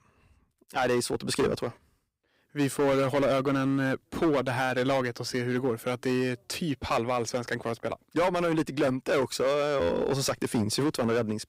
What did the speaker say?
det är svårt att beskriva tror jag. Vi får hålla ögonen på det här laget och se hur det går för att det är typ halva allsvenskan kvar att spela. Ja, man har ju lite glömt det också. Och som sagt, det finns ju fortfarande